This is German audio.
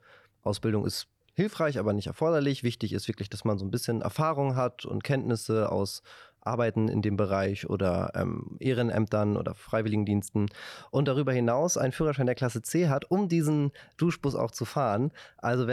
Ausbildung ist hilfreich, aber nicht erforderlich. Wichtig ist wirklich, dass man so ein bisschen Erfahrung hat und Kenntnisse aus arbeiten in dem Bereich oder ähm, Ehrenämtern oder Freiwilligendiensten und darüber hinaus einen Führerschein der Klasse C hat, um diesen Duschbus auch zu fahren. Also